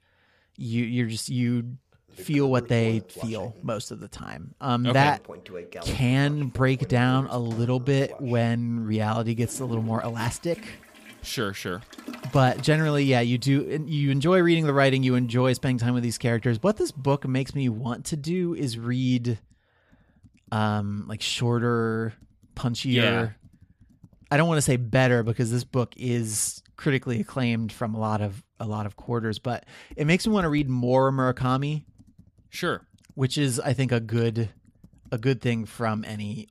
You, you're just, you feel what they feel most of the time. Um, okay. that can break down a little bit when reality gets a little more elastic. Sure. Sure. But generally, yeah, you do. You enjoy reading the writing. You enjoy spending time with these characters. What this book makes me want to do is read, um, like shorter, punchier yeah. I don't want to say better because this book is critically acclaimed from a lot of a lot of quarters, but it makes me want to read more murakami, sure, which is I think a good a good thing from any